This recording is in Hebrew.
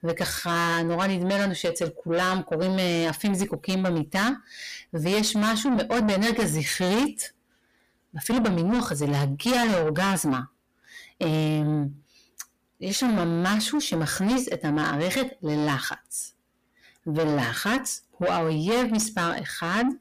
וככה נורא נדמה לנו שאצל כולם קוראים עפים זיקוקים במיטה, ויש משהו מאוד באנרגיה זכרית, אפילו במינוח הזה להגיע לאורגזמה, יש שם משהו שמכניס את המערכת ללחץ, ולחץ הוא האויב מספר אחד